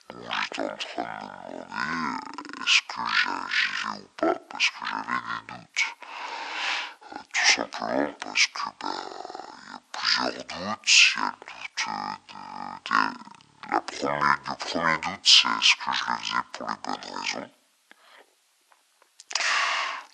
où j'étais en train de me demander est-ce que j'y vais ou pas, parce que j'avais des doutes. Euh, tout simplement parce qu'il bah, y a plusieurs doutes. Y a le, doute de, de, de, la première, le premier doute, c'est est-ce que je le faisais pour les bonnes raisons.